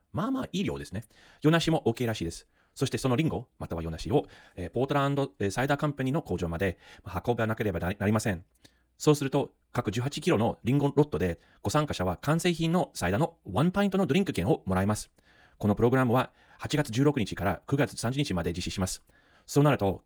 まあまあいい量ですね。ヨナしも OK らしいです。そしてそのリンゴ、またはヨナしをポートランドサイダーカンペニーの工場まで運ばなければなりません。そうすると、各18キロのリンゴロットでご参加者は完成品のサイダーのワンパイントのドリンク券をもらいます。このプログラムは8月16日から9月30日まで実施します。そうなると